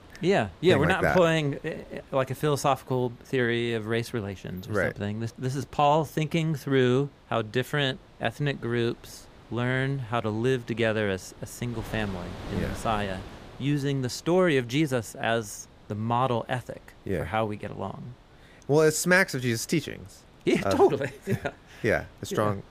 yeah. Thing we're like not playing uh, like a philosophical theory of race relations or right. something. This this is Paul thinking through how different ethnic groups learn how to live together as a single family in the yeah. Messiah, using the story of Jesus as the model ethic yeah. for how we get along. Well, it smacks of Jesus' teachings. Yeah, uh, totally. Yeah, the yeah, strong